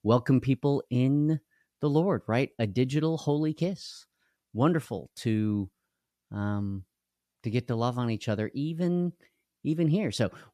welcome people in the lord right a digital holy kiss wonderful to um, to get to love on each other even even here so